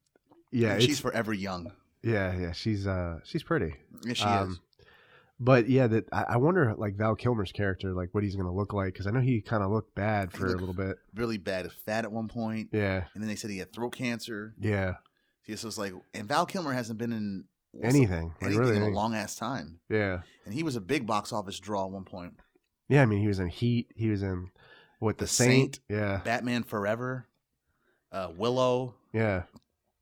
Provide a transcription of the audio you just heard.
yeah and she's forever young yeah yeah she's uh she's pretty yeah she um, is but yeah that I wonder like Val Kilmer's character like what he's gonna look like because I know he kind of looked bad for looked a little bit really bad fat at one point yeah and then they said he had throat cancer yeah he it's like and Val Kilmer hasn't been in anything, the, like anything really in a long ass time yeah and he was a big box office draw at one point yeah I mean he was in heat he was in with the, the saint, saint yeah Batman forever uh, willow yeah